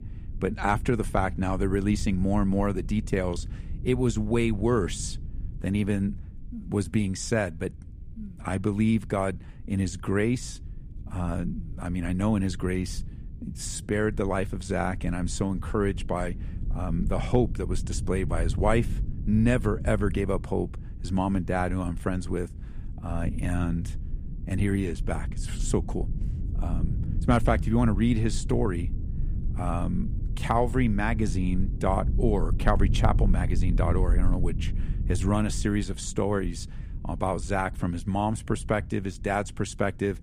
But after the fact, now they're releasing more and more of the details. It was way worse than even was being said. But I believe God in his grace. Uh, I mean, I know in His grace it spared the life of Zach, and I'm so encouraged by um, the hope that was displayed by his wife. Never ever gave up hope. His mom and dad, who I'm friends with, uh, and and here he is back. It's so cool. Um, as a matter of fact, if you want to read his story, um, CalvaryMagazine.org, CalvaryChapelMagazine.org. I don't know which has run a series of stories about zach from his mom's perspective his dad's perspective